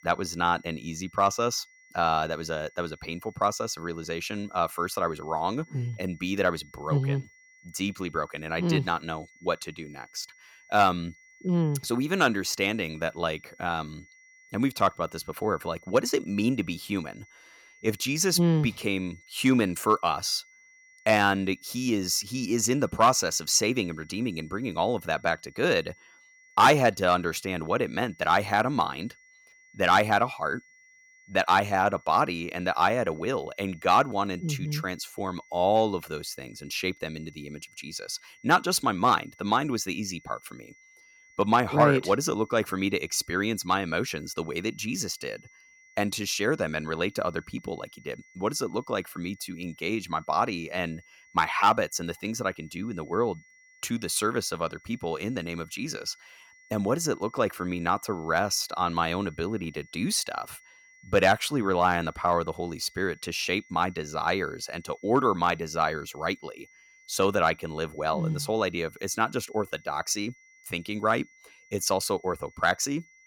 that was not an easy process uh, that was a that was a painful process of realization uh first that i was wrong mm. and b that i was broken mm-hmm. deeply broken and i mm. did not know what to do next um mm. so even understanding that like um and we've talked about this before of like what does it mean to be human if jesus mm. became human for us and he is he is in the process of saving and redeeming and bringing all of that back to good i had to understand what it meant that i had a mind that i had a heart that I had a body and that I had a will, and God wanted mm-hmm. to transform all of those things and shape them into the image of Jesus. Not just my mind, the mind was the easy part for me, but my heart. Right. What does it look like for me to experience my emotions the way that Jesus did and to share them and relate to other people like He did? What does it look like for me to engage my body and my habits and the things that I can do in the world to the service of other people in the name of Jesus? And what does it look like for me not to rest on my own ability to do stuff? but actually rely on the power of the holy spirit to shape my desires and to order my desires rightly so that i can live well mm. and this whole idea of it's not just orthodoxy thinking right it's also orthopraxy